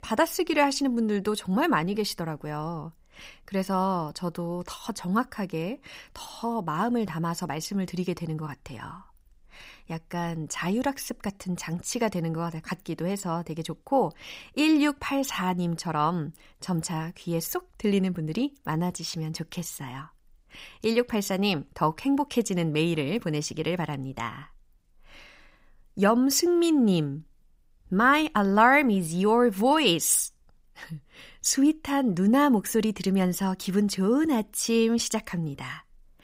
받아쓰기를 하시는 분들도 정말 많이 계시더라고요. 그래서 저도 더 정확하게 더 마음을 담아서 말씀을 드리게 되는 것 같아요. 약간 자율학습 같은 장치가 되는 것 같기도 해서 되게 좋고, 1684님처럼 점차 귀에 쏙 들리는 분들이 많아지시면 좋겠어요. 일육팔사님 더욱 행복해지는 메일을 보내시기를 바랍니다. 염승민님, My alarm is your voice. 스윗한 누나 목소리 들으면서 기분 좋은 아침 시작합니다.